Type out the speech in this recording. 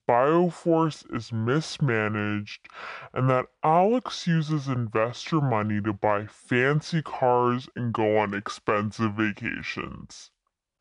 BioForce is mismanaged and that Alex uses investor money to buy fancy cars and go on expensive vacations.